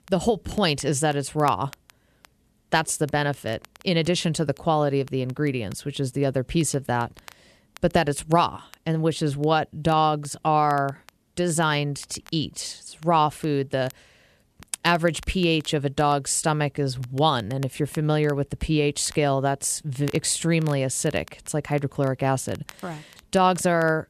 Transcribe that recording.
The whole point is that it's raw, that's the benefit in addition to the quality of the ingredients, which is the other piece of that, but that it's raw and which is what dogs are designed to eat it's raw food the average ph of a dog's stomach is one and if you're familiar with the ph scale that's v- extremely acidic it's like hydrochloric acid Correct. dogs are